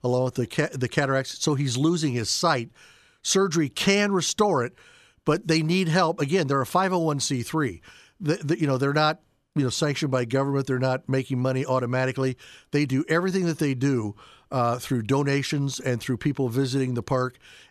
along with the, ca- the cataracts, so he's losing his sight. Surgery can restore it, but they need help. Again, they're a 501c3. The, the, you know, they're not you know sanctioned by government. They're not making money automatically. They do everything that they do. Uh, through donations and through people visiting the park.